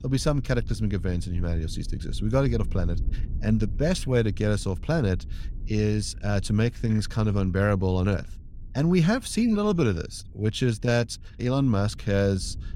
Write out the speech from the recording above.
be some cataclysmic events and humanity will cease to exist. So we've got to get off planet. And the best way to get us off planet is uh, to make things kind of unbearable on earth and we have seen a little bit of this, which is that elon musk has